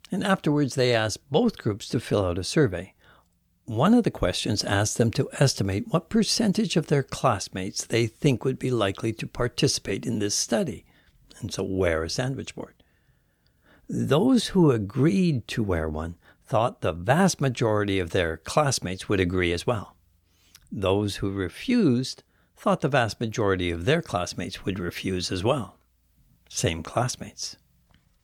And afterwards, they asked both groups to fill out a survey. One of the questions asked them to estimate what percentage of their classmates they think would be likely to participate in this study to so wear a sandwich board those who agreed to wear one thought the vast majority of their classmates would agree as well those who refused thought the vast majority of their classmates would refuse as well same classmates